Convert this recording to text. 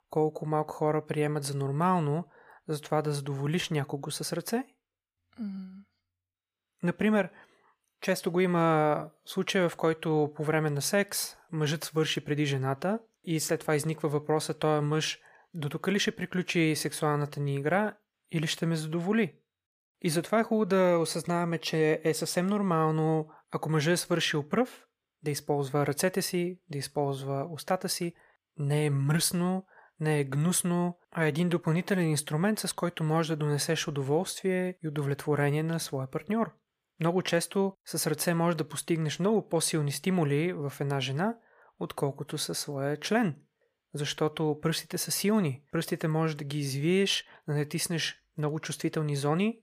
колко малко хора приемат за нормално, за това да задоволиш някого с ръце. Mm-hmm. Например, често го има случая, в който по време на секс мъжът свърши преди жената и след това изниква въпроса, този мъж тук ли ще приключи сексуалната ни игра или ще ме задоволи. И затова е хубаво да осъзнаваме, че е съвсем нормално, ако мъжът свърши пръв, да използва ръцете си, да използва устата си, не е мръсно, не е гнусно, а е един допълнителен инструмент, с който може да донесеш удоволствие и удовлетворение на своя партньор. Много често с ръце може да постигнеш много по-силни стимули в една жена, отколкото със своя член. Защото пръстите са силни. Пръстите може да ги извиеш, да натиснеш много чувствителни зони